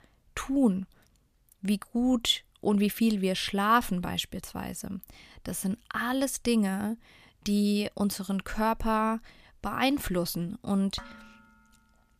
tun, wie gut und wie viel wir schlafen beispielsweise. Das sind alles Dinge, die unseren Körper beeinflussen. Und